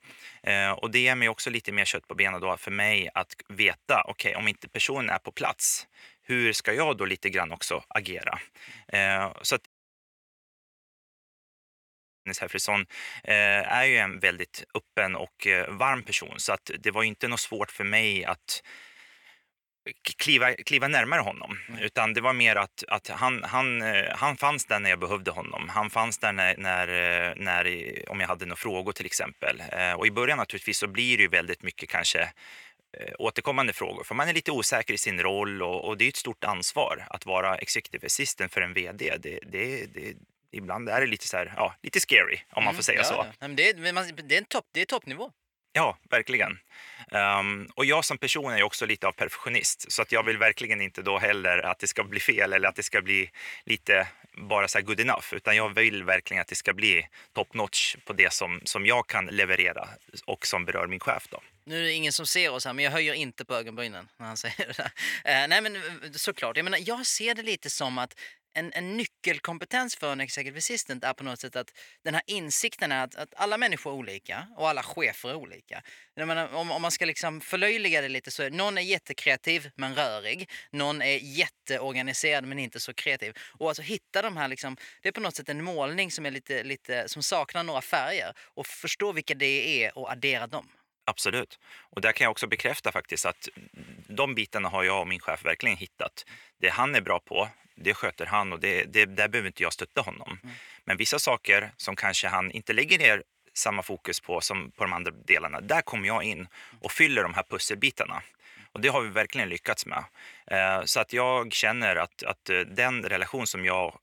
Eh, och Det ger mig också lite mer kött på benen för mig att veta, okej, okay, om inte personen är på plats, hur ska jag då lite grann också agera? Eh, så att det Dennis Hefriksson, eh, är ju en väldigt öppen och varm person, så att det var ju inte något svårt för mig att Kliva, kliva närmare honom. Mm. Utan det var mer att, att han, han, han fanns där när jag behövde honom. Han fanns där när, när, när, om jag hade några frågor till exempel. Och I början naturligtvis så blir det ju väldigt mycket kanske återkommande frågor. För man är lite osäker i sin roll och, och det är ett stort ansvar att vara executive assistant för en vd. Det, det, det, det, ibland är det lite, så här, ja, lite scary, om mm, man får säga ja, så. Det är, det är, en topp, det är en toppnivå. Ja, verkligen. Um, och jag som person är ju också lite av perfektionist. Så att jag vill verkligen inte då heller att det ska bli fel eller att det ska bli lite bara så här good enough. Utan jag vill verkligen att det ska bli top-notch på det som, som jag kan leverera och som berör min chef. Då. Nu är det ingen som ser oss här, men jag höjer inte på ögonbrynen när han säger det. Där. Uh, nej, men såklart. Jag, menar, jag ser det lite som att en, en nyckelkompetens för en executive assistant är på något sätt att den här insikten är att, att alla människor är olika och alla chefer är olika. Jag menar, om, om man ska liksom förlöjliga det lite, så är, någon är jättekreativ men rörig. Någon är jätteorganiserad men inte så kreativ. Och Att alltså hitta de här, liksom, det är på något sätt en målning som, är lite, lite, som saknar några färger och förstå vilka det är och addera dem. Absolut. Och där kan jag också bekräfta faktiskt att de bitarna har jag och min chef verkligen hittat. Det han är bra på det sköter han och det, det, där behöver inte jag stötta honom. Mm. Men vissa saker som kanske han inte lägger ner samma fokus på som på de andra delarna, där kommer jag in och fyller de här pusselbitarna. och Det har vi verkligen lyckats med. Så att jag känner att, att den relation som jag,